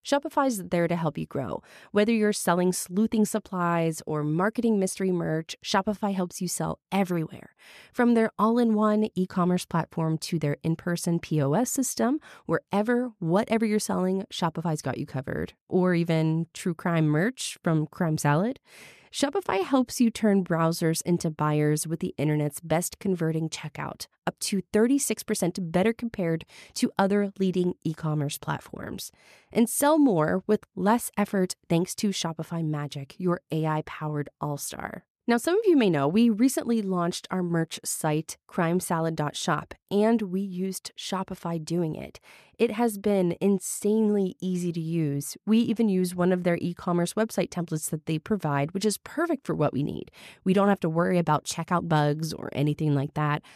Shopify is there to help you grow. Whether you're selling sleuthing supplies or marketing mystery merch, Shopify helps you sell everywhere. From their all in one e commerce platform to their in person POS system, wherever, whatever you're selling, Shopify's got you covered. Or even true crime merch from Crime Salad. Shopify helps you turn browsers into buyers with the internet's best converting checkout, up to 36% better compared to other leading e commerce platforms. And sell- more with less effort thanks to Shopify Magic, your AI powered all star. Now, some of you may know we recently launched our merch site, Crimesalad.shop. And we used Shopify doing it. It has been insanely easy to use. We even use one of their e commerce website templates that they provide, which is perfect for what we need. We don't have to worry about checkout bugs or anything like that.